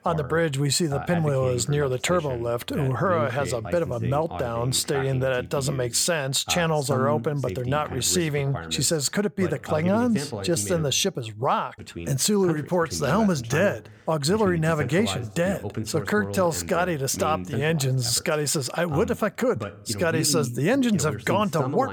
On the bridge, we see the pinwheel is near the turbo lift. Uhura has a bit of a meltdown, stating that it doesn't make sense. Channels are open, but they're not receiving. She's Says, could it be the Klingons? Just then the ship is rocked. And Sulu reports, the helm is dead. Auxiliary navigation dead. So Kirk tells Scotty to stop the engines. Scotty says, I would if I could. Scotty says, the engines have gone to